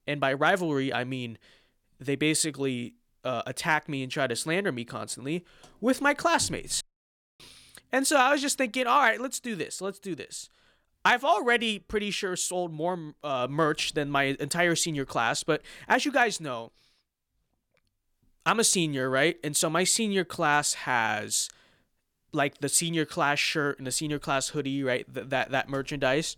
and by rivalry, I mean they basically uh, attack me and try to slander me constantly with my classmates, And so I was just thinking, all right, let's do this. Let's do this. I've already pretty sure sold more uh, merch than my entire senior class. But as you guys know, I'm a senior, right? And so my senior class has, like, the senior class shirt and the senior class hoodie, right? Th- that that merchandise.